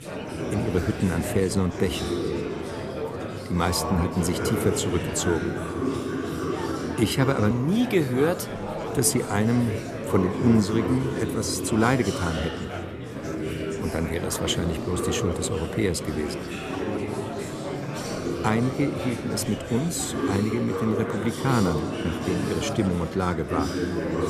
in ihre Hütten an Felsen und Bächen. Die meisten hatten sich tiefer zurückgezogen. Ich habe aber nie gehört, dass sie einem von den unsrigen etwas zuleide getan hätten, und dann wäre es wahrscheinlich bloß die Schuld des Europäers gewesen. Einige hielten es mit uns, einige mit den Republikanern, nachdem ihre Stimmung und Lage war,